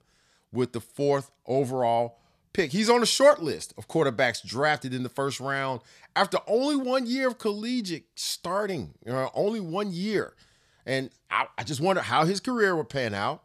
with the fourth overall. He's on a short list of quarterbacks drafted in the first round after only one year of collegiate starting, you know, only one year. And I, I just wonder how his career would pan out